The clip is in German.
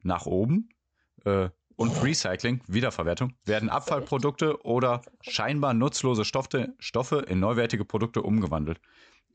up, nach oben, äh, und Recycling, Wiederverwertung, werden Abfallprodukte oder scheinbar nutzlose Stoffte, Stoffe in neuwertige Produkte umgewandelt.